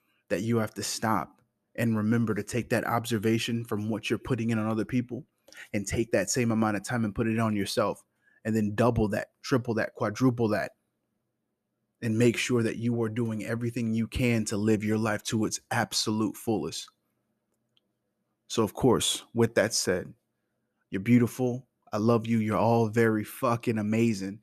that you have to stop and remember to take that observation from what you're putting in on other people and take that same amount of time and put it on yourself, and then double that, triple that, quadruple that, and make sure that you are doing everything you can to live your life to its absolute fullest. So, of course, with that said, you're beautiful. I love you. You're all very fucking amazing.